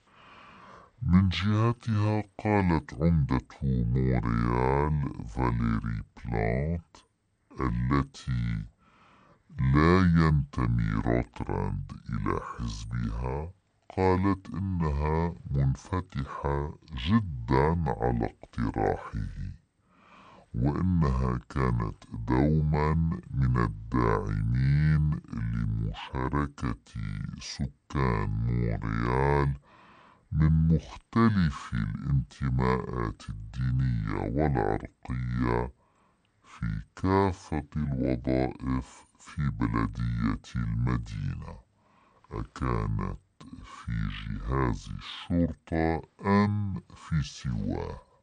من جهتها قالت عمدة موريال فاليري بلانت التي لا ينتمي روتراند الى حزبها قالت انها منفتحه جدا على اقتراحه وانها كانت دوما من الداعمين لمشاركه سكان مونريال من مختلف الانتماءات الدينيه والعرقيه في كافه الوظائف في بلديه المدينه اكانت في جهاز الشرطه ام في سواه